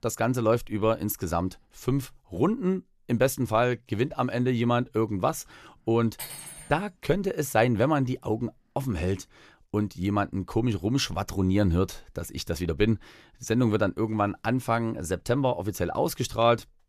Das Ganze läuft über insgesamt fünf Runden. Im besten Fall gewinnt am Ende jemand irgendwas. Und da könnte es sein, wenn man die Augen offen hält und jemanden komisch rumschwatronieren hört, dass ich das wieder bin. Die Sendung wird dann irgendwann Anfang September offiziell ausgestrahlt.